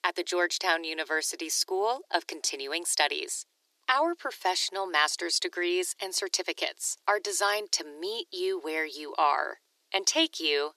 at the Georgetown University School of Continuing Studies. Our professional master's degrees and certificates are designed to meet you where you are and take you